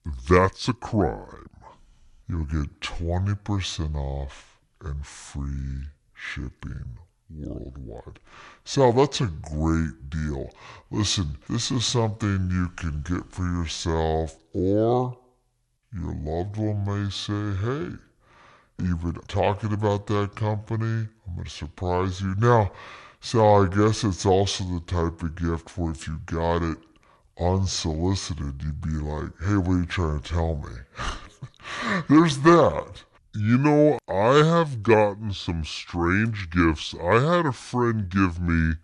That's a Crime. You'll get 20% off and free shipping worldwide. Sal, that's a great deal. Listen, this is something you can get for yourself or your loved one may say, hey, you've been talking about that company? I'm gonna surprise you. Now, Sal, I guess it's also the type of gift where if you got it unsolicited, you'd be like, hey, what are you trying to tell me? There's that. You know, I have gotten some strange gifts. I had a friend give me,